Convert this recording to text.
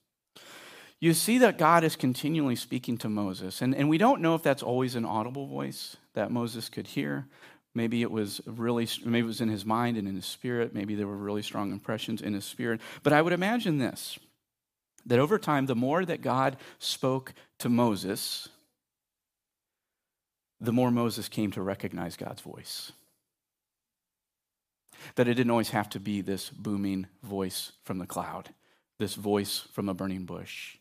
you see that god is continually speaking to moses and, and we don't know if that's always an audible voice that moses could hear maybe it was really maybe it was in his mind and in his spirit maybe there were really strong impressions in his spirit but i would imagine this that over time the more that god spoke to moses the more moses came to recognize god's voice that it didn't always have to be this booming voice from the cloud this voice from a burning bush